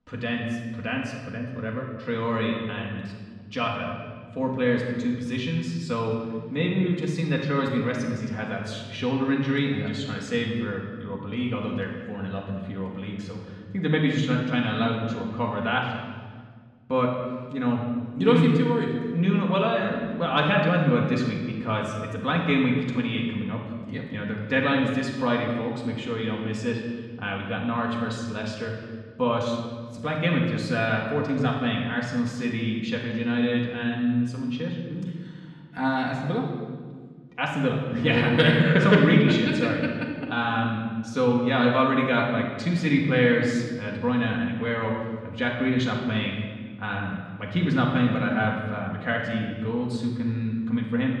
Pudence, Pudence, Pudence, whatever. Traore and Jota. Four players for two positions. So maybe we've just seen that Traore's been rested because he has that sh- shoulder injury and yeah. just trying to save him for Europa League, although they're 4 0 up in the Europa League. So I think they're maybe just trying to allow him to recover that. But, you know. You don't Nuno, seem too worried. No, no. Well, uh, well, I can't do anything about it this week because it's a blank game week 28 coming up. Yep. You know, the deadline is this Friday, folks. Make sure you don't miss it. Uh, we've got Norwich versus Leicester. But. It's a blank game week. There's uh, four teams not playing: Arsenal, City, Sheffield United, and someone shit. Who? Uh, Aston Villa. Aston Villa. No yeah. someone really shit. Sorry. um, so yeah, I've already got like two City players, uh, De Bruyne and Aguero. I've Jack Grealish not playing. Um, my keeper's not playing, but I have uh, McCarthy and Golds who can come in for him,